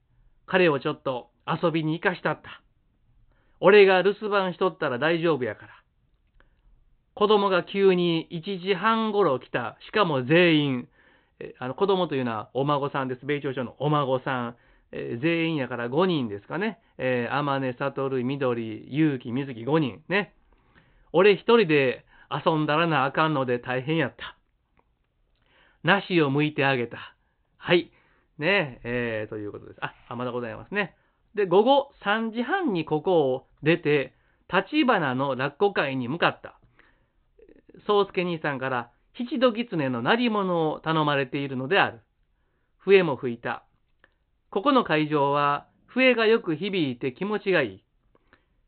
。彼をちょっと遊びに行かしたった。俺が留守番しとったら大丈夫やから。子供が急に1時半頃来た。しかも全員。あの子供というのはお孫さんです。米朝署のお孫さんえ。全員やから5人ですかね。えー、甘根、悟、緑、結城、水城5人。ね。俺一人で、遊んだらなあかんので大変やったしをむいてあげた。はい。ねえ、えー、ということです。あ,あまだございますね。で、午後3時半にここを出て、立花の落語会に向かった。宗助兄さんから、七度狐の成り物を頼まれているのである。笛も吹いた。ここの会場は、笛がよく響いて気持ちがいい。